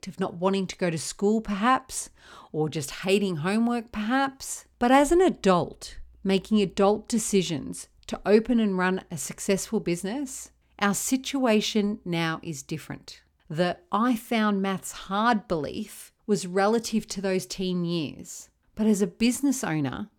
of not wanting to go to school, perhaps, or just hating homework, perhaps. But as an adult, making adult decisions to open and run a successful business, our situation now is different. The I found maths hard belief was relative to those teen years. But as a business owner,